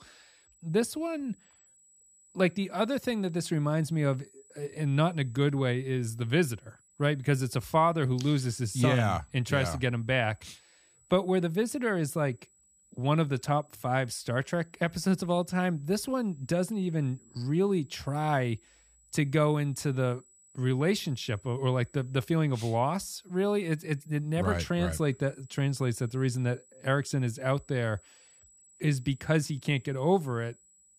This one, like the other thing that this reminds me of, and not in a good way, is the Visitor, right? Because it's a father who loses his son yeah, and tries yeah. to get him back. But where the visitor is like one of the top five Star Trek episodes of all time, this one doesn't even really try to go into the relationship or like the, the feeling of loss, really. It, it, it never right, translate right. That, translates that the reason that Erickson is out there is because he can't get over it.